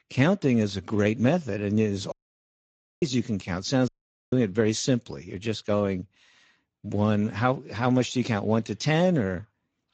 counting is a great method and there's ways you can count sounds doing it very simply you're just going one how, how much do you count one to ten or